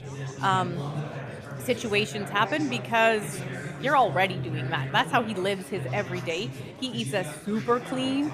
um situations happen because you're already doing that that's how he lives his everyday he eats a super clean